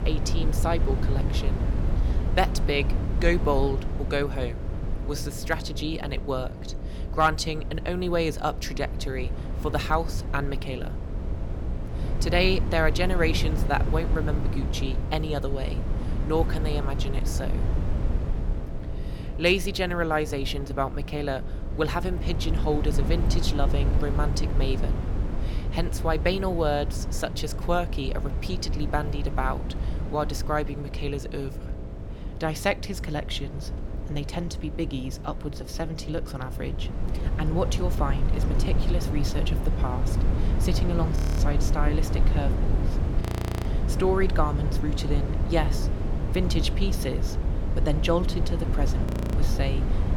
18 Cyborg Collection. Bet big, go bold, or go home was the strategy and it worked, granting an only way is up trajectory for the house and Michaela. Today, there are generations that won't remember Gucci any other way, nor can they imagine it so. Lazy generalisations about Michaela will have him pigeonholed as a vintage loving, romantic maven, hence, why banal words such as quirky are repeatedly bandied about while describing Michaela's oeuvre dissect his collections, and they tend to be biggies upwards of 70 looks on average, and what you'll find is meticulous research of the past, sitting alongside stylistic curveballs, storied garments rooted in, yes, vintage pieces, but then jolted to the present with, say,